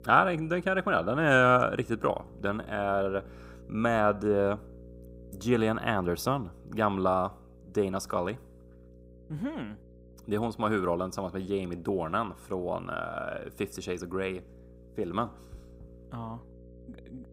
den, den kan jag rekommendera. Den är riktigt bra. Den är med uh, Gillian Anderson, gamla Dana Scully. Mm-hmm. Det är hon som har huvudrollen tillsammans med Jamie Dornan från 50 uh, shades of Grey filmen. Ja, G-